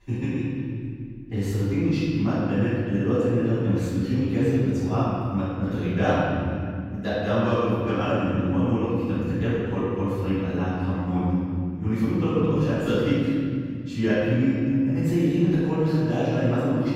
אלה סרטים שכמעט באמת, ללא יוצא מן הכלל, הם מסריחים מכסף בצורה מטרידה. Mm-hmm. דמבו, אגב, גם על הדין, הן דוגמאות מעולות, כי אתה מתקן וכל פריים עלה המון. גם לפעמים אתה לא בטוח שהיה צריך. שהיה, כאילו, הם, הם מציירים את הכל מחדש באנימציה